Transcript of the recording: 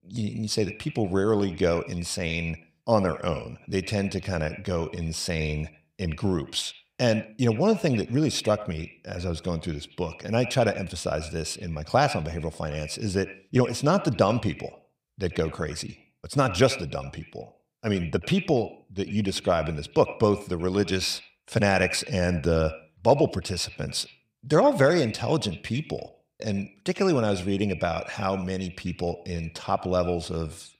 You, you say that people rarely go insane. On their own. They tend to kind of go insane in groups. And, you know, one of the things that really struck me as I was going through this book, and I try to emphasize this in my class on behavioral finance, is that, you know, it's not the dumb people that go crazy. It's not just the dumb people. I mean, the people that you describe in this book, both the religious fanatics and the bubble participants, they're all very intelligent people. And particularly when I was reading about how many people in top levels of